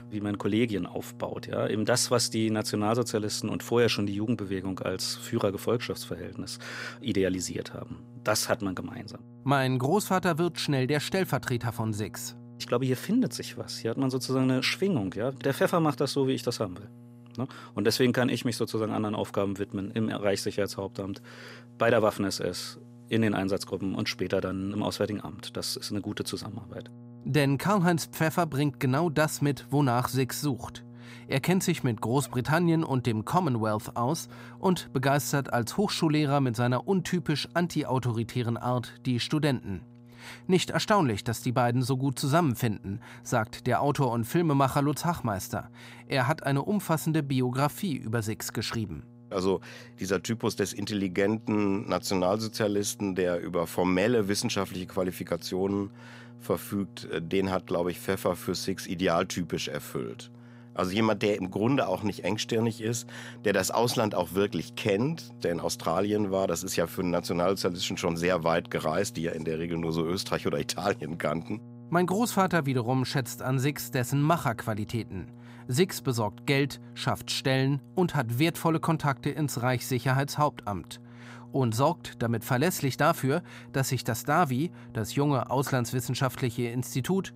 wie man Kollegien aufbaut, ja, eben das, was die Nationalsozialisten und vorher schon die Jugendbewegung als Führer-Gefolgschaftsverhältnis idealisiert haben, das hat man gemeinsam. Mein Großvater wird schnell der Stellvertreter von Six. Ich glaube, hier findet sich was. Hier hat man sozusagen eine Schwingung. Ja? Der Pfeffer macht das so, wie ich das haben will. Und deswegen kann ich mich sozusagen anderen Aufgaben widmen, im Reichssicherheitshauptamt, bei der Waffen-SS, in den Einsatzgruppen und später dann im Auswärtigen Amt. Das ist eine gute Zusammenarbeit. Denn Karl-Heinz Pfeffer bringt genau das mit, wonach Six sucht. Er kennt sich mit Großbritannien und dem Commonwealth aus und begeistert als Hochschullehrer mit seiner untypisch antiautoritären Art die Studenten. Nicht erstaunlich, dass die beiden so gut zusammenfinden, sagt der Autor und Filmemacher Lutz Hachmeister. Er hat eine umfassende Biografie über Six geschrieben. Also dieser Typus des intelligenten Nationalsozialisten, der über formelle wissenschaftliche Qualifikationen verfügt, den hat, glaube ich, Pfeffer für Six idealtypisch erfüllt. Also jemand, der im Grunde auch nicht engstirnig ist, der das Ausland auch wirklich kennt, der in Australien war. Das ist ja für einen Nationalsozialisten schon sehr weit gereist, die ja in der Regel nur so Österreich oder Italien kannten. Mein Großvater wiederum schätzt an SIX dessen Macherqualitäten. SIX besorgt Geld, schafft Stellen und hat wertvolle Kontakte ins Reichssicherheitshauptamt. Und sorgt damit verlässlich dafür, dass sich das DAVI, das junge auslandswissenschaftliche Institut,